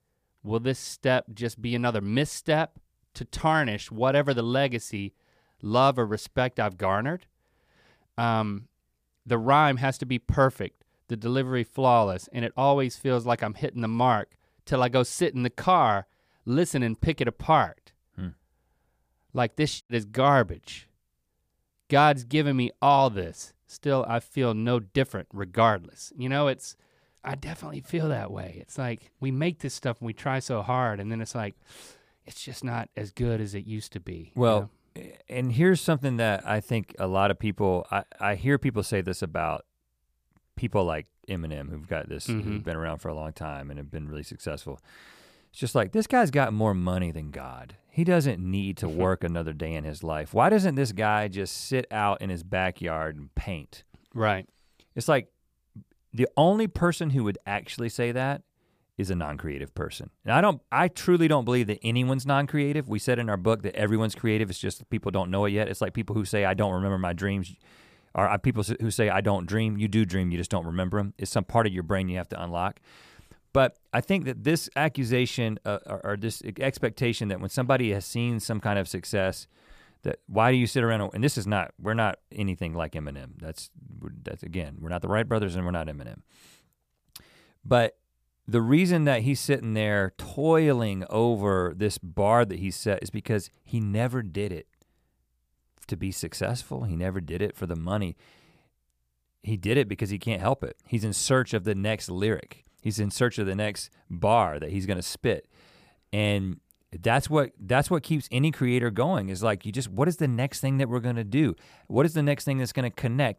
will this step just be another misstep to tarnish whatever the legacy love or respect i've garnered um, the rhyme has to be perfect the delivery flawless and it always feels like i'm hitting the mark till i go sit in the car Listen and pick it apart. Hmm. Like, this shit is garbage. God's given me all this. Still, I feel no different, regardless. You know, it's, I definitely feel that way. It's like we make this stuff and we try so hard, and then it's like it's just not as good as it used to be. Well, you know? and here's something that I think a lot of people, I, I hear people say this about people like Eminem who've got this, mm-hmm. who've been around for a long time and have been really successful. It's just like this guy's got more money than God. He doesn't need to work another day in his life. Why doesn't this guy just sit out in his backyard and paint? Right. It's like the only person who would actually say that is a non creative person. And I don't, I truly don't believe that anyone's non creative. We said in our book that everyone's creative. It's just people don't know it yet. It's like people who say, I don't remember my dreams, or people who say, I don't dream. You do dream, you just don't remember them. It's some part of your brain you have to unlock but i think that this accusation uh, or, or this expectation that when somebody has seen some kind of success, that why do you sit around a, and this is not, we're not anything like eminem. That's, that's, again, we're not the wright brothers and we're not eminem. but the reason that he's sitting there toiling over this bar that he set is because he never did it to be successful. he never did it for the money. he did it because he can't help it. he's in search of the next lyric. He's in search of the next bar that he's going to spit, and that's what that's what keeps any creator going. Is like you just what is the next thing that we're going to do? What is the next thing that's going to